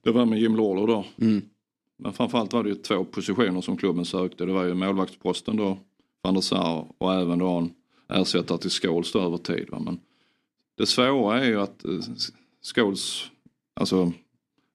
Det var med Jim Lollo då. Mm. Men framförallt var det ju två positioner som klubben sökte. Det var ju målvaktsposten då, van der Sar, och även då en ersättare till Skols över tid. Det svåra är ju att Skols, alltså,